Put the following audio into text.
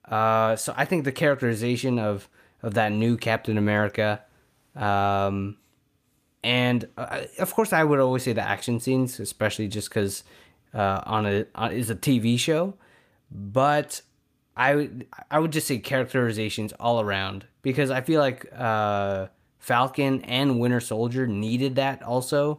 so I think the characterization of of that new captain America um, and uh, of course I would always say the action scenes especially just because uh, on a on, is a TV show but I w- I would just say characterizations all around. Because I feel like uh, Falcon and Winter Soldier needed that. Also,